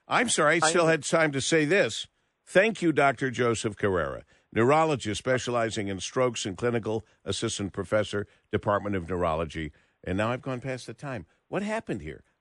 i'm sorry i, I still had there. time to say this thank you dr joseph carrera neurologist specializing in strokes and clinical assistant professor department of neurology and now i've gone past the time what happened here